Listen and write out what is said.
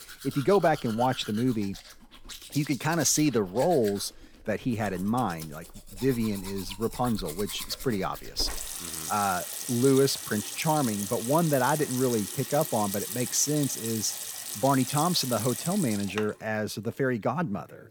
if you go back and watch the movie, you can kind of see the roles that he had in mind, like Vivian is Rapunzel, which is pretty obvious mm-hmm. uh Lewis Prince Charming, but one that I didn't really pick up on, but it makes sense is. Barney Thompson, the hotel manager, as the fairy godmother,